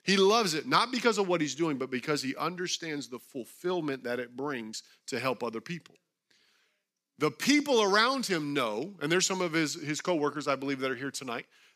he loves it not because of what he's doing but because he understands the fulfillment that it brings to help other people. The people around him know, and there's some of his his coworkers I believe that are here tonight.